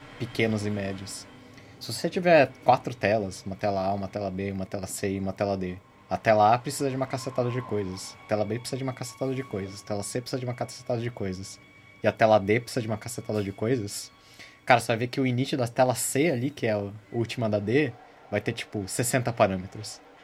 pequenos e médios. Se você tiver quatro telas, uma tela A, uma tela B, uma tela C e uma tela D, a tela A precisa de uma cacetada de coisas. A tela B precisa de uma cacetada de coisas, a tela C precisa de uma cacetada de coisas. E a tela D precisa de uma cacetada de coisas. Cara, você vai ver que o init da tela C ali, que é a última da D, vai ter tipo 60 parâmetros.